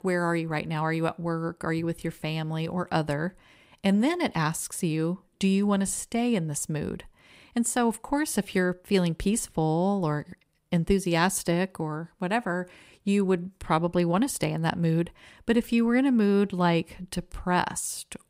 where are you right now? Are you at work? Are you with your family or other? And then it asks you, do you want to stay in this mood? And so, of course, if you're feeling peaceful or enthusiastic or whatever, you would probably want to stay in that mood. But if you were in a mood like depressed